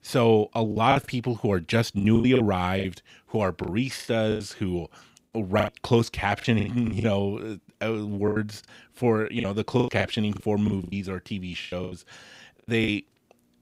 so a lot of people who are just newly arrived who are baristas who write closed captioning you know words for you know the closed captioning for movies or TV shows they